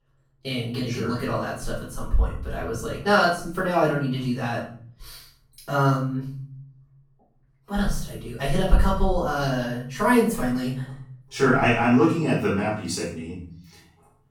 and get a sure. good look at all that stuff at some point. But I was like, no, that's for now. I don't need to do that. Um. What else did I do? I hit up a couple uh shrines finally. Sure. I, I'm looking at the map you sent me.